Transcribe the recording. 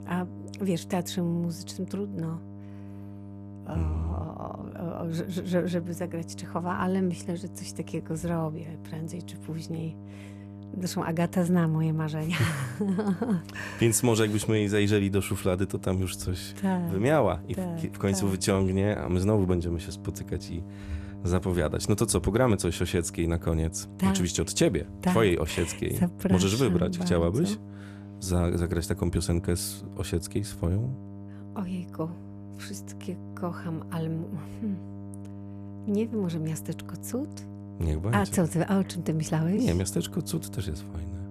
A wiesz, w teatrze muzycznym trudno, o, no. o, o, o, że, żeby zagrać Czechowa, ale myślę, że coś takiego zrobię prędzej czy później. Zresztą Agata zna moje marzenia. Więc może jakbyśmy jej zajrzeli do szuflady, to tam już coś tak, by miała i tak, w, w końcu tak. wyciągnie, a my znowu będziemy się spotykać i zapowiadać. No to co, pogramy coś Osieckiej na koniec? Tak, Oczywiście od ciebie, tak. twojej Osieckiej. Zapraszam, Możesz wybrać, bardzo. chciałabyś? Zagrać taką piosenkę z Osieckiej swoją? O wszystkie kocham, ale. Hmm. Nie wiem, może Miasteczko Cud? Niech będzie. A, co ty, a o czym ty myślałeś? Nie, Miasteczko Cud też jest fajne.